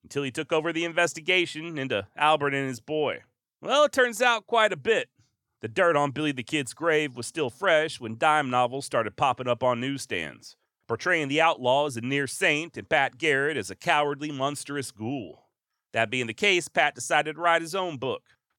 until he took over the investigation into Albert and his boy? Well, it turns out quite a bit the dirt on billy the kid's grave was still fresh when dime novels started popping up on newsstands portraying the outlaw as a near saint and pat garrett as a cowardly monstrous ghoul that being the case pat decided to write his own book